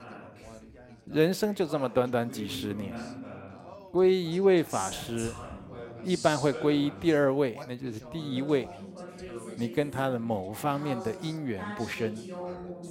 人生就这么短短几十年，皈依一位法师，一般会皈依第二位，那就是第一位，你跟他的某方面的因缘不深